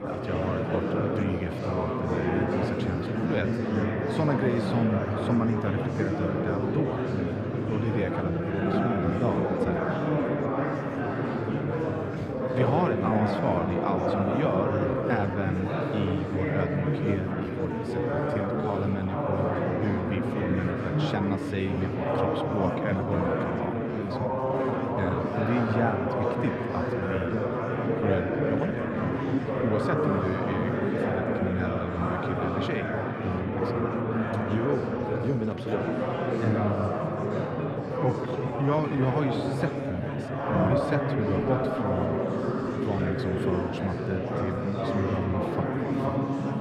eh, att jag har varit dryg efteråt eller inte visat känslor. Du vet, mm. Sådana grejer som, som man inte har reflekterat över där och då. Mm. Och det är det jag kallar för gråzonen idag. Att så här, Vi har ett ansvar i allt som vi gör. Mm. Även i vår ödmjukhet, i vårt sätt att tilltala människor. Mm. Hur vi får människor att känna sig med vårt kroppsspråk eller vad det nu kan vara. Mm. Liksom. Eh, och Det är jävligt viktigt att mm. vi börjar jobba med det. Mm. Oavsett om du är före detta kriminell, eller om du är kille eller tjej. Mm. Liksom. Jo, jo men absolut. Eh, och jag, jag har ju sett din resa. Mm. Jag har ju sett hur du har gått från... Från liksom förortsmatte som gjorde alla de här fuck, fuck,